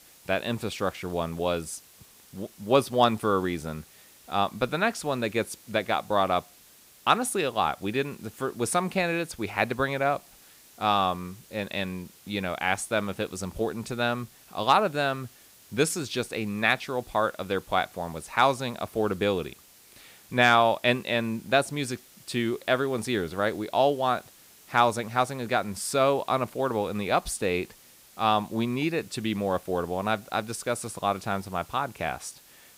that infrastructure one was w- was one for a reason uh, but the next one that gets that got brought up honestly a lot we didn't for, with some candidates we had to bring it up um and and you know ask them if it was important to them a lot of them this is just a natural part of their platform was housing affordability now and and that's music. To everyone's ears, right? We all want housing. Housing has gotten so unaffordable in the Upstate. Um, we need it to be more affordable, and I've, I've discussed this a lot of times in my podcast.